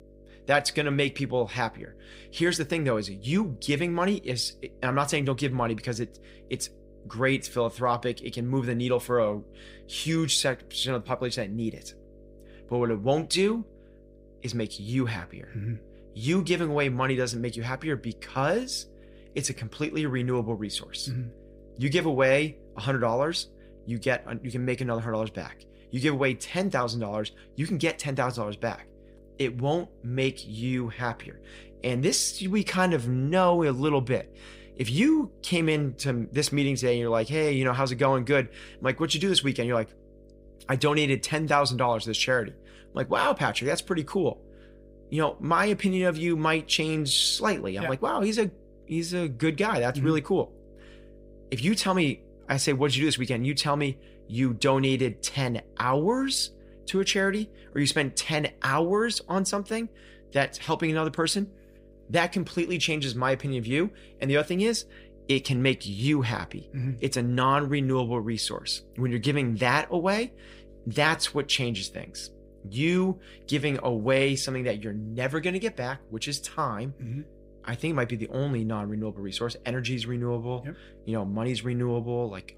That's going to make people happier. Here's the thing though: is you giving money is and I'm not saying don't give money because it it's great, it's philanthropic. It can move the needle for a huge section of the population that need it. But what it won't do is make you happier. Mm-hmm. You giving away money doesn't make you happier because it's a completely renewable resource. Mm-hmm. You give away $100, you, get, you can make another $100 back. You give away $10,000, you can get $10,000 back. It won't make you happier. And this, we kind of know a little bit. If you came into this meeting today and you're like, hey, you know, how's it going? Good. I'm like, what'd you do this weekend? You're like, I donated $10,000 to this charity. I'm like, wow, Patrick, that's pretty cool. You know, my opinion of you might change slightly. I'm yeah. like, wow, he's a, he's a good guy. That's mm-hmm. really cool. If you tell me, I say, what did you do this weekend? You tell me you donated 10 hours to a charity or you spent 10 hours on something that's helping another person, that completely changes my opinion of you. And the other thing is, it can make you happy. Mm-hmm. It's a non renewable resource. When you're giving that away, that's what changes things. You giving away something that you're never going to get back, which is time. Mm-hmm i think it might be the only non-renewable resource energy is renewable yep. you know, money is renewable like